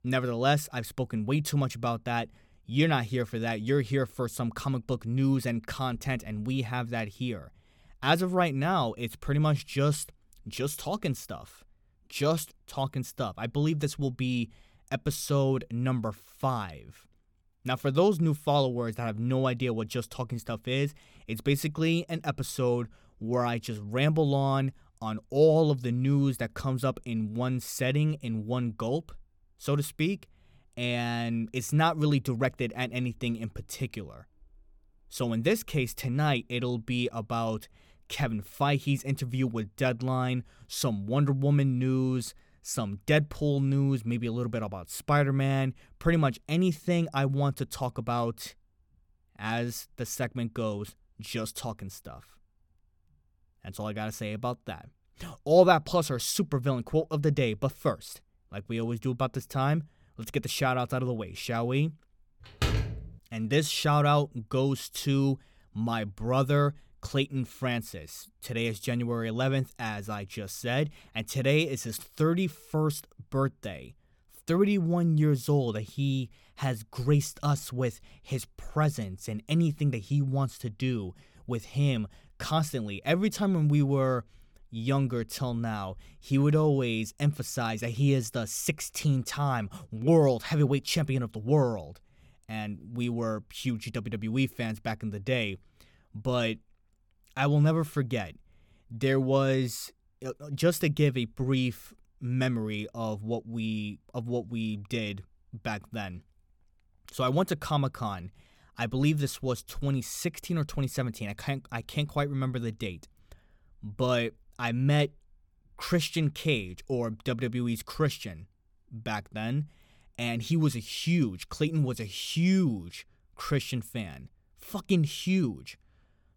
nevertheless, I've spoken way too much about that. You're not here for that. You're here for some comic book news and content and we have that here. As of right now, it's pretty much just just talking stuff. Just talking stuff. I believe this will be episode number 5. Now for those new followers that have no idea what just talking stuff is, it's basically an episode where I just ramble on on all of the news that comes up in one setting in one gulp so to speak and it's not really directed at anything in particular so in this case tonight it'll be about Kevin Feige's interview with Deadline, some Wonder Woman news, some Deadpool news, maybe a little bit about Spider-Man, pretty much anything I want to talk about as the segment goes, just talking stuff. That's all I gotta say about that. All that plus our super villain quote of the day. But first, like we always do about this time, let's get the shout outs out of the way, shall we? And this shout out goes to my brother, Clayton Francis. Today is January 11th, as I just said. And today is his 31st birthday. 31 years old, that he has graced us with his presence and anything that he wants to do with him. Constantly, every time when we were younger till now, he would always emphasize that he is the sixteen-time world heavyweight champion of the world, and we were huge WWE fans back in the day. But I will never forget. There was just to give a brief memory of what we of what we did back then. So I went to Comic Con i believe this was 2016 or 2017 i can't i can't quite remember the date but i met christian cage or wwe's christian back then and he was a huge clayton was a huge christian fan fucking huge